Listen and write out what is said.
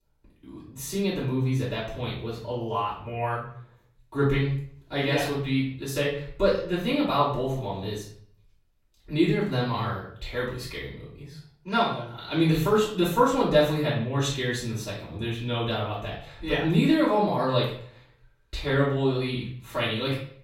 seeing it at the movies at that point was a lot more gripping, I guess, yeah. would be to say. But the thing about both of them is. Neither of them are terribly scary movies. No, they're not. I, I mean, mean the first the first one definitely had more scares than the second one. There's no doubt about that. But yeah. neither of them are like terribly frightening. Like